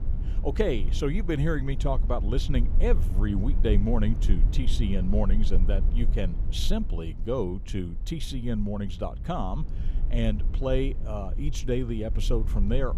Okay, so you've been hearing me talk about listening every weekday morning to TCN Mornings, and that you can simply go to tcnmornings.com and play uh, each daily episode from there,